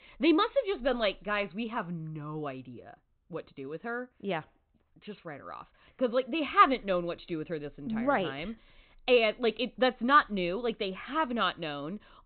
they must have just been like, guys, we have no idea what to do with her. Yeah. Just write her off. Because like they haven't known what to do with her this entire right. time. And like it that's not new. Like they have not known.